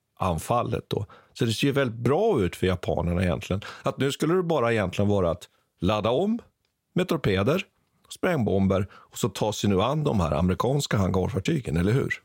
då Så det ser ju väldigt bra ut för japanerna egentligen. Att nu skulle det bara egentligen vara att ladda om med torpeder, och sprängbomber och så ta sig nu an de här amerikanska hangarfartygen, eller hur?